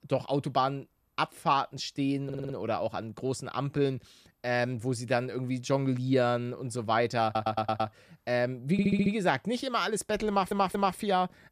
äh, doch Autobahnen Abfahrten stehen oder auch an großen Ampeln, ähm, wo sie dann irgendwie jonglieren und so weiter. Ähm, wie gesagt, nicht immer alles Battle Mafia,